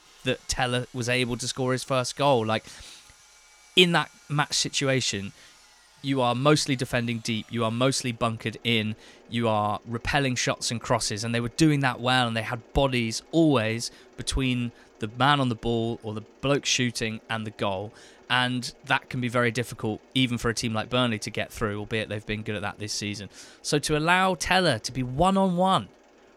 that Teller was able to score his first goal. Like in that match situation. You are mostly defending deep, you are mostly bunkered in, you are repelling shots and crosses, and they were doing that well. And they had bodies always between the man on the ball or the bloke shooting and the goal. And that can be very difficult, even for a team like Burnley, to get through, albeit they've been good at that this season. So to allow Teller to be one on one